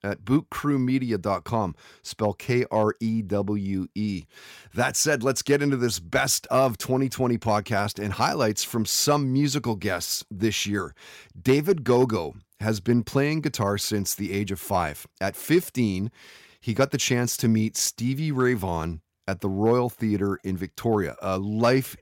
at BootCrewMedia.com. Spell K R E W E. That said, let's get into this best of 2020 podcast and highlights from some musical guests this year. David Gogo, has been playing guitar since the age of five. At 15, he got the chance to meet Stevie Ray Vaughan at the Royal Theatre in Victoria, a life